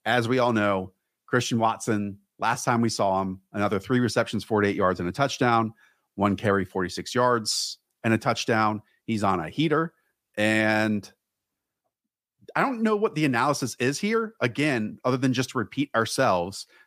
As we all know, Christian Watson, last time we saw him, another three receptions, 48 yards and a touchdown, one carry, 46 yards and a touchdown. He's on a heater. And I don't know what the analysis is here, again, other than just to repeat ourselves